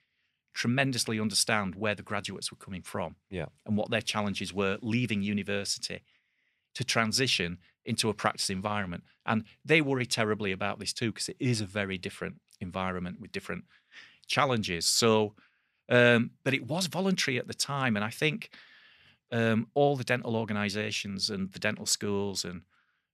tremendously understand where the graduates were coming from yeah. and what their challenges were leaving university to transition into a practice environment and they worry terribly about this too because it is a very different environment with different Challenges. So, um, but it was voluntary at the time. And I think um, all the dental organizations and the dental schools, and